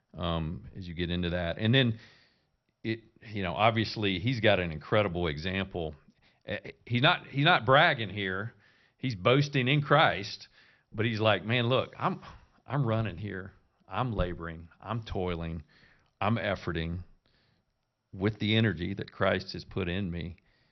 um, as you get into that and then it you know obviously he's got an incredible example he's not he's not bragging here he's boasting in christ but he's like man look i'm i'm running here i'm laboring i'm toiling i'm efforting with the energy that christ has put in me